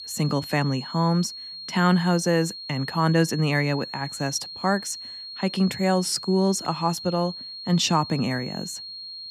single family homes, townhouses, and condos in the area with access to parks, hiking trails, schools, a hospital, and shopping areas.